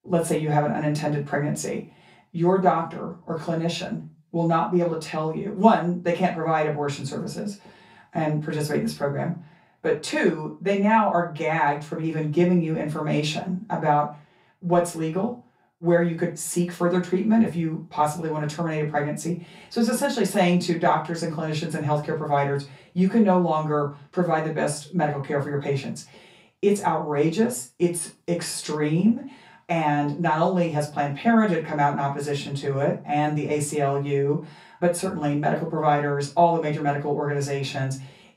let's say you have an unintended pregnancy. Your doctor or clinician will not be able to tell you one, they can't provide abortion services and participate in this program. But two, they now are gagged from even giving you information about what's legal, where you could seek further treatment if you possibly want to terminate a pregnancy. So it's essentially saying to doctors and clinicians and healthcare providers you can no longer provide the best medical care for your patients. It's outrageous, it's extreme. And not only has Planned Parenthood come out in opposition to it and the ACLU, but certainly medical providers, all the major medical organizations.